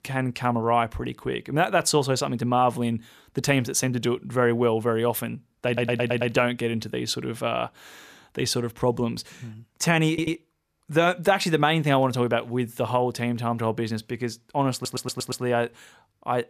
can come awry pretty quick. And that, that's also something to marvel in. The teams that seem to do it very well very often, they don't get into these sort of uh, these sort of problems. Mm-hmm. Tanny, the, the, actually the main thing I want to talk about with the whole team time to hold business, because honestly, I